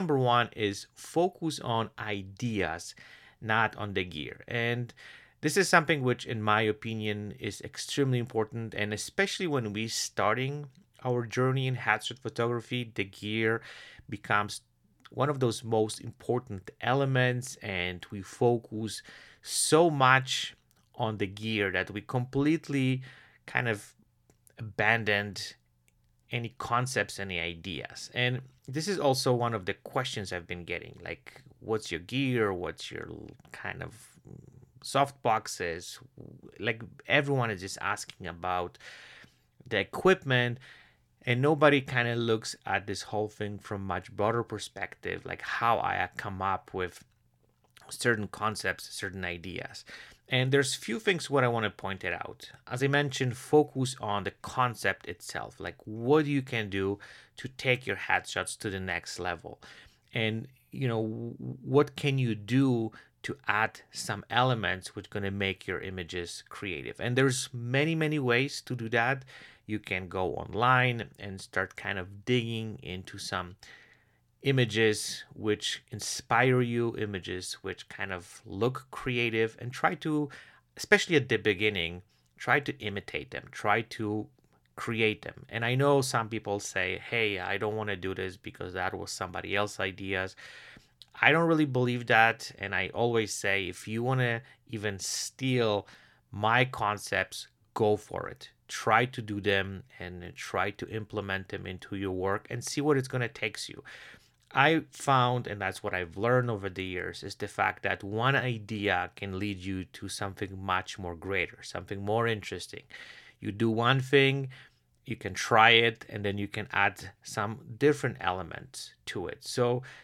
one is focus on ideas. Not on the gear. And this is something which, in my opinion, is extremely important. And especially when we starting our journey in Hatchet photography, the gear becomes one of those most important elements. And we focus so much on the gear that we completely kind of abandoned any concepts, any ideas. And this is also one of the questions I've been getting, like What's your gear? What's your kind of soft boxes? Like everyone is just asking about the equipment, and nobody kind of looks at this whole thing from much broader perspective. Like how I come up with certain concepts, certain ideas. And there's few things what I want to point it out. As I mentioned, focus on the concept itself. Like what you can do to take your headshots to the next level and you know what can you do to add some elements which are going to make your images creative and there's many many ways to do that you can go online and start kind of digging into some images which inspire you images which kind of look creative and try to especially at the beginning try to imitate them try to Create them. And I know some people say, Hey, I don't want to do this because that was somebody else's ideas. I don't really believe that. And I always say, If you want to even steal my concepts, go for it. Try to do them and try to implement them into your work and see what it's going to take you. I found, and that's what I've learned over the years, is the fact that one idea can lead you to something much more greater, something more interesting. You do one thing. You can try it and then you can add some different elements to it. So